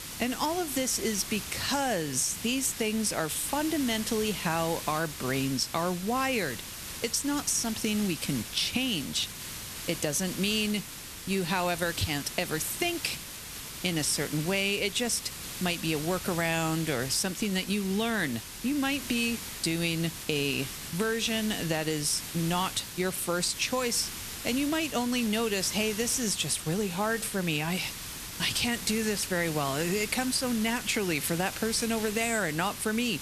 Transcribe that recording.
And all of this is because these things are fundamentally how our brains are wired. It's not something we can change. It doesn't mean you, however, can't ever think in a certain way. It just might be a workaround or something that you learn. You might be doing a version that is not your first choice. And you might only notice, hey, this is just really hard for me. I I can't do this very well. It comes so naturally for that person over there and not for me.